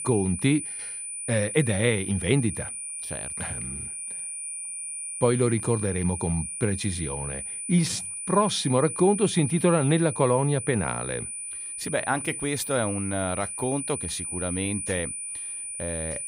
eh, ed è in vendita, certo. Poi lo ricorderemo con precisione. Il prossimo racconto si intitola Nella colonia penale. Sì, beh, anche questo è un racconto che sicuramente